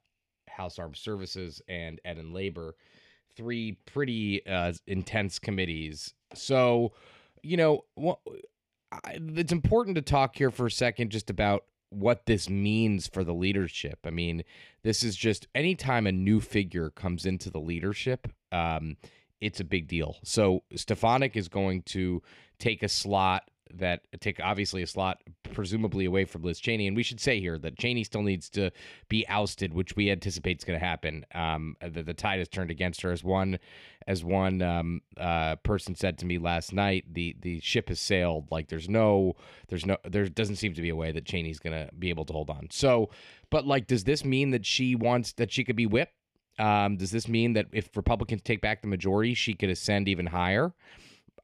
House Armed Services, and Ed and Labor, three pretty uh intense committees. So, you know, it's important to talk here for a second just about what this means for the leadership. I mean, this is just anytime a new figure comes into the leadership, um, it's a big deal. So Stefanik is going to take a slot that take obviously a slot presumably away from Liz cheney and we should say here that cheney still needs to be ousted which we anticipate is going to happen um the, the tide has turned against her as one as one um, uh, person said to me last night the the ship has sailed like there's no there's no there doesn't seem to be a way that cheney's going to be able to hold on so but like does this mean that she wants that she could be whipped um, does this mean that if republicans take back the majority she could ascend even higher